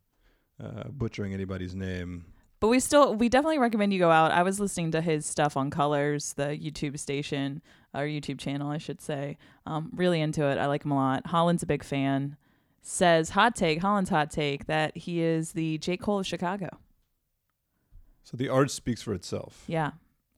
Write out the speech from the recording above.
uh, butchering anybody's name. But we still, we definitely recommend you go out. I was listening to his stuff on Colors, the YouTube station, our YouTube channel, I should say. Um, really into it. I like him a lot. Holland's a big fan. Says, hot take, Holland's hot take, that he is the J. Cole of Chicago. So the art speaks for itself. Yeah.